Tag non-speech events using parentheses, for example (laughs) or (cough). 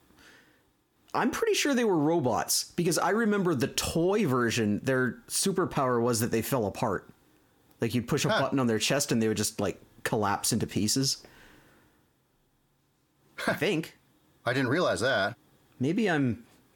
I'm pretty sure they were robots because I remember the toy version their superpower was that they fell apart like you'd push huh. a button on their chest and they would just like collapse into pieces (laughs) I think I didn't realize that maybe I'm